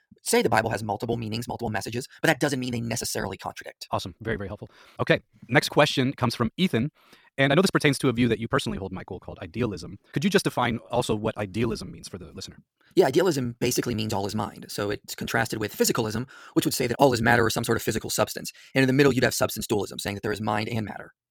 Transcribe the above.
say the bible has multiple meanings multiple messages but that doesn't mean they necessarily contradict awesome very very helpful okay next question comes from ethan and I know this pertains to a view that you personally hold, Michael, called idealism. Could you just define also what idealism means for the listener? Yeah, idealism basically means all is mind. So it's contrasted with physicalism, which would say that all is matter or some sort of physical substance. And in the middle, you'd have substance dualism, saying that there is mind and matter.